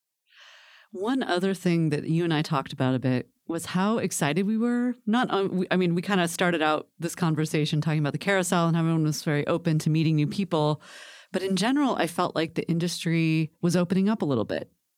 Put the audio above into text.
One other thing that you and I talked about a bit was how excited we were. Not I mean, we kind of started out this conversation talking about the carousel and how everyone was very open to meeting new people, but in general, I felt like the industry was opening up a little bit.